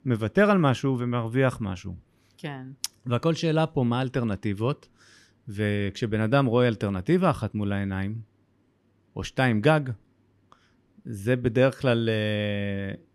מוותר על משהו ומרוויח משהו. כן. והכל שאלה פה, מה האלטרנטיבות? וכשבן אדם רואה אלטרנטיבה אחת מול העיניים, או שתיים גג, זה בדרך כלל uh,